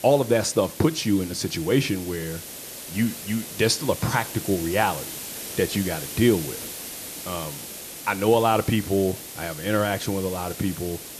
all of that stuff puts you in a situation where you, you there's still a practical reality that you got to deal with um, i know a lot of people i have an interaction with a lot of people